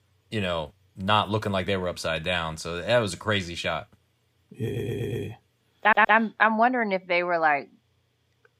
you know, not looking like they were upside down. So that was a crazy shot. Yeah. I I'm, I'm wondering if they were like